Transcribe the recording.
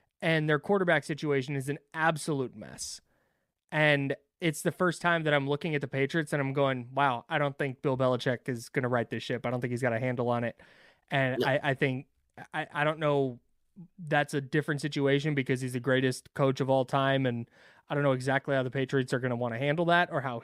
and their quarterback situation is an absolute mess. And it's the first time that I'm looking at the Patriots and I'm going, wow, I don't think Bill Belichick is going to write this ship. I don't think he's got a handle on it. And no. I, I think, I, I don't know, that's a different situation because he's the greatest coach of all time. And I don't know exactly how the Patriots are going to want to handle that or how